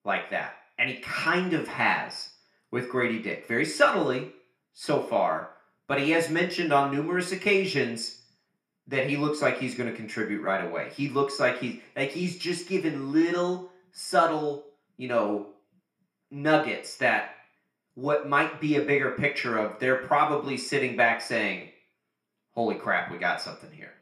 like that. And he kind of has with Grady Dick, very subtly so far, but he has mentioned on numerous occasions that he looks like he's going to contribute right away. He looks like he's like he's just given little subtle, you know, nuggets that what might be a bigger picture of they're probably sitting back saying, "Holy crap, we got something here."